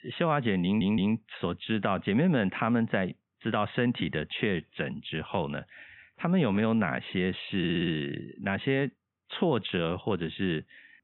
秀华姐，您所知道，姐妹们他们在知道身体的确诊之后呢，他们有没有哪些是哪些挫折或者是？